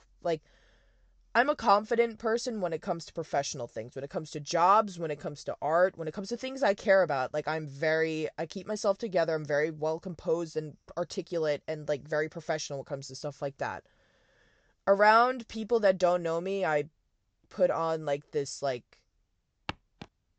like, I'm a confident person when it comes to professional things, when it comes to jobs, when it comes to art, when it comes to things I care about. Like, I'm very, I keep myself together. I'm very well composed and articulate and, like, very professional when it comes to stuff like that. Around people that don't know me, I put on, like, this, like,